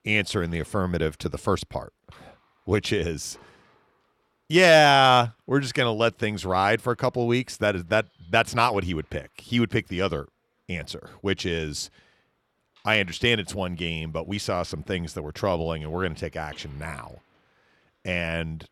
answer in the affirmative to the first part which is yeah we're just gonna let things ride for a couple of weeks that is that that's not what he would pick he would pick the other answer which is i understand it's one game but we saw some things that were troubling and we're gonna take action now and